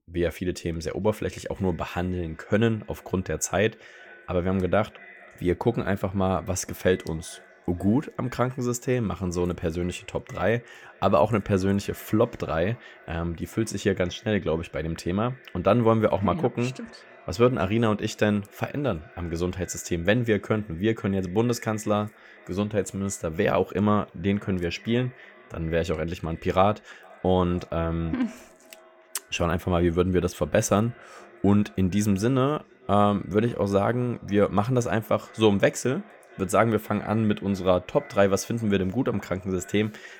wir ja viele Themen sehr oberflächlich auch nur behandeln können aufgrund der Zeit. Aber wir haben gedacht, wir gucken einfach mal, was gefällt uns gut am Krankensystem, machen so eine persönliche Top 3, aber auch eine persönliche Flop 3. Ähm, die füllt sich hier ganz schnell, glaube ich, bei dem Thema. Und dann wollen wir auch mal ja, gucken, stimmt. was würden Arina und ich denn verändern am Gesundheitssystem, wenn wir könnten. Wir können jetzt Bundeskanzler, Gesundheitsminister, wer auch immer, den können wir spielen. Dann wäre ich auch endlich mal ein Pirat. Und ähm, schauen einfach mal, wie würden wir das verbessern. Und in diesem Sinne... Würde ich auch sagen, wir machen das einfach so im Wechsel. Ich würde sagen, wir fangen an mit unserer Top 3. Was finden wir denn gut am Krankensystem?